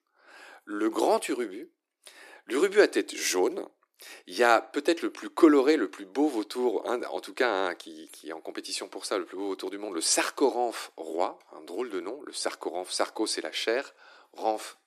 le grand Urubu, l'Urubu à tête jaune, il y a peut-être le plus coloré, le plus beau vautour, hein, en tout cas, hein, qui, qui est en compétition pour ça, le plus beau vautour du monde, le sarcoranfe roi, un drôle de nom, le sarcoranfe, sarco c'est la chair, ranf,